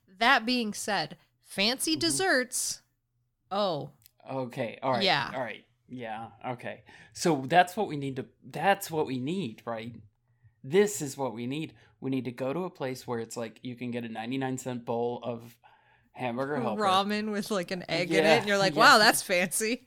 That being said, fancy desserts. Oh, okay. All right. Yeah. All right. Yeah. Okay. So that's what we need to. That's what we need, right? This is what we need. We need to go to a place where it's like you can get a ninety nine cent bowl of hamburger ramen with it. like an egg yeah. in it, and you're like, yeah. wow, that's fancy.